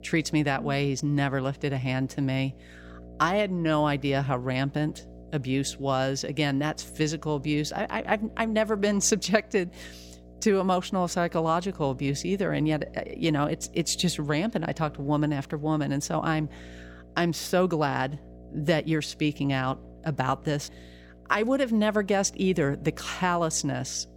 treats me that way he's never lifted a hand to me i had no idea how rampant abuse was again that's physical abuse i i have never been subjected to emotional psychological abuse either and yet you know it's it's just rampant i talked to woman after woman and so i'm i'm so glad that you're speaking out about this i would have never guessed either the callousness